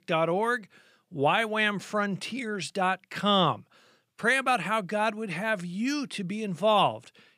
ywamfrontiers.com. Pray about how God would have you to be involved